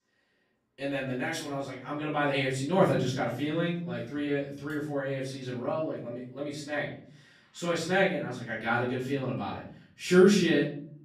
and then the next one, I was like, "I'm gonna buy the AFC North." I just got a feeling like three, three or four AFCs in a row. Like let me, let me snag it. So I snag it, and I was like, "I got a good feeling about it." Sure, shit.